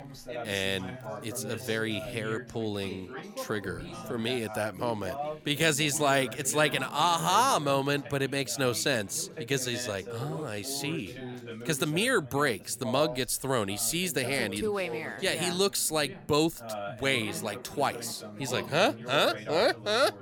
And it's a very hair pulling trigger for me at that moment because he's like, it's like an aha moment, but it makes no sense because he's like, oh, I see. Because the mirror breaks. The mug gets thrown. He sees the it's hand. Two way mirror. Yeah, yeah. He looks like both ways, like twice. He's like, huh? Huh?